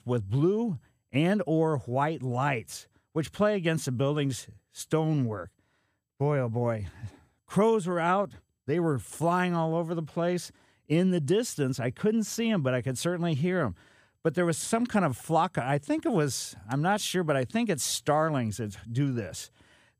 with blue and or white lights which play against the building's stonework. boy oh boy crows were out they were flying all over the place in the distance i couldn't see them but i could certainly hear them but there was some kind of flock i think it was i'm not sure but i think it's starlings that do this.